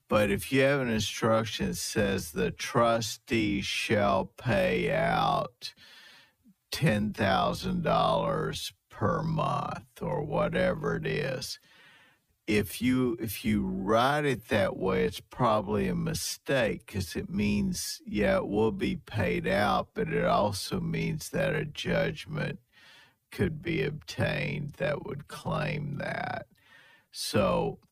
But if you have an instruction that says the trustee shall pay out ten thousand dollars per month or whatever it is, if you if you write it that way, it's probably a mistake because it means, yeah, it will be paid out, but it also means that a judgment could be obtained that would claim that. So